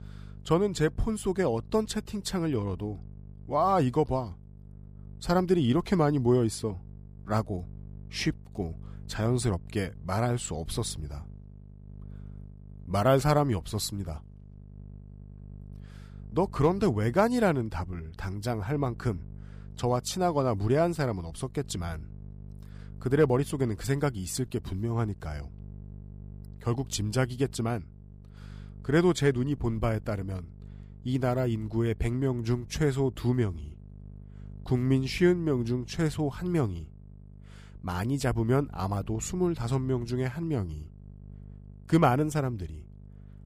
저는 제폰 속에 어떤 채팅창을 열어도, 와, 이거 봐. 사람들이 이렇게 많이 모여있어. 라고 쉽고 자연스럽게 말할 수 없었습니다. 말할 사람이 없었습니다. 너 그런데 외 간이라는 답을 당장 할 만큼 저와 친하거나 무례한 사람은 없었겠지만, 그들의 머릿속에는 그 생각이 있을 게 분명하니까요. 결국 짐작이겠지만, 그래도 제 눈이 본 바에 따르면, 이 나라 인구의 100명 중 최소 2명이, 국민 50명 중 최소 1명이, 많이 잡으면 아마도 25명 중에 1명이, 그 많은 사람들이